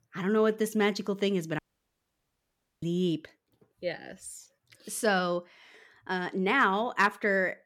I don't know what this magical thing is, but sleep, yes, so uh now, after